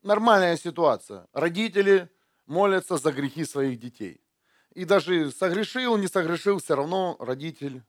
Нормальная ситуация. Родители молятся за грехи своих детей. И даже согрешил, не согрешил, все равно